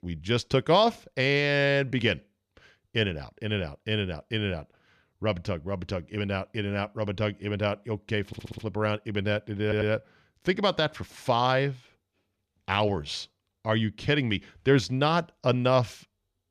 we just took off and begin. In and out, in and out, in and out, in and out. Rub and tug, rub and tug, in and out, in and out, rub and tug, in and out. Okay, flip around, in and out, in and out. Think about that for five hours. Are you kidding me? There's not enough